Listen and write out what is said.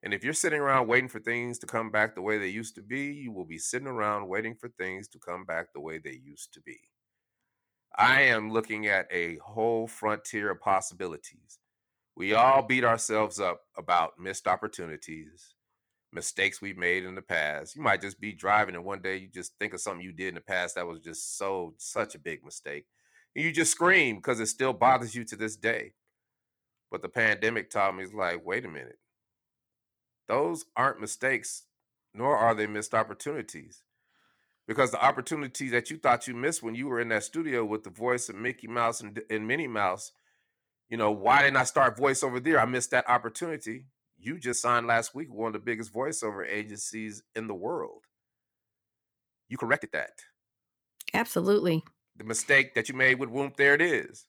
And if you're sitting around waiting for things to come back the way they used to be, you will be sitting around waiting for things to come back the way they used to be. I am looking at a whole frontier of possibilities. We all beat ourselves up about missed opportunities, mistakes we've made in the past. You might just be driving and one day you just think of something you did in the past that was just so, such a big mistake. And you just scream because it still bothers you to this day. But the pandemic taught me it's like, wait a minute those aren't mistakes nor are they missed opportunities because the opportunity that you thought you missed when you were in that studio with the voice of Mickey Mouse and Minnie Mouse you know why didn't I start voice over there I missed that opportunity you just signed last week one of the biggest voiceover agencies in the world you corrected that absolutely the mistake that you made with woop there it is